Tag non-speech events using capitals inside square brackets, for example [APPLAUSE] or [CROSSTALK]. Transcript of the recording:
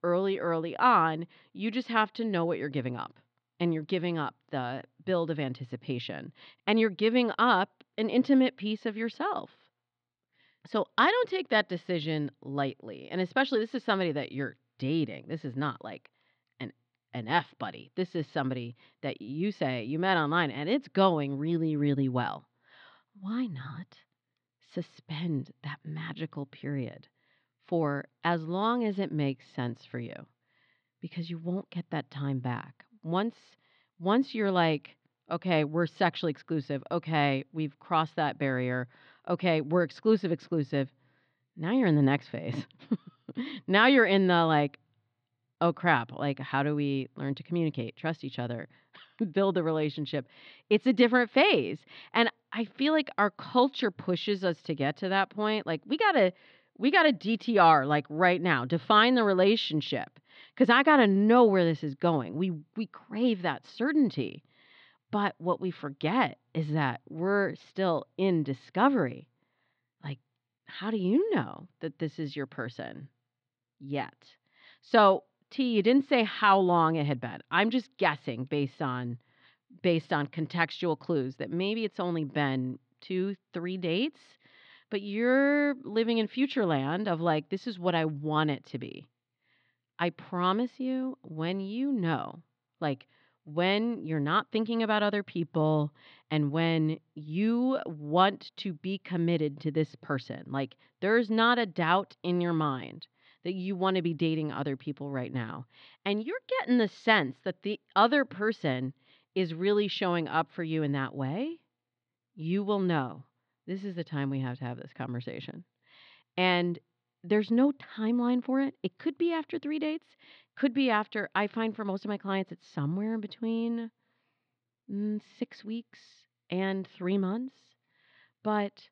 early, early on, you just have to know what you're giving up. And you're giving up the build of anticipation and you're giving up an intimate piece of yourself. So, I don't take that decision lightly. And especially this is somebody that you're dating. This is not like, an F buddy. This is somebody that you say you met online and it's going really, really well. Why not suspend that magical period for as long as it makes sense for you? Because you won't get that time back. Once, once you're like, okay, we're sexually exclusive. Okay, we've crossed that barrier. Okay, we're exclusive exclusive. Now you're in the next phase. [LAUGHS] now you're in the like. Oh crap, like how do we learn to communicate, trust each other, [LAUGHS] build the relationship? It's a different phase. And I feel like our culture pushes us to get to that point. Like we gotta, we gotta DTR like right now, define the relationship. Cause I gotta know where this is going. We we crave that certainty, but what we forget is that we're still in discovery. Like, how do you know that this is your person yet? So you didn't say how long it had been i'm just guessing based on based on contextual clues that maybe it's only been two three dates but you're living in future land of like this is what i want it to be i promise you when you know like when you're not thinking about other people and when you want to be committed to this person like there's not a doubt in your mind that you want to be dating other people right now and you're getting the sense that the other person is really showing up for you in that way you will know this is the time we have to have this conversation and there's no timeline for it it could be after 3 dates it could be after i find for most of my clients it's somewhere in between 6 weeks and 3 months but